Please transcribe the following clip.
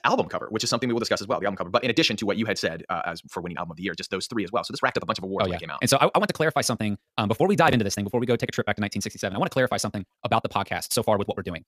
album cover, which is something we will discuss as well. The album cover, but in addition to what you had said, uh, as for winning album of the year, just those three as well. So this racked up a bunch of awards oh, when yeah. it came out. And so I, I want to clarify something um, before we dive into this thing. Before we go take a trip back to 1967, I want to clarify something about the podcast so far with what we're doing.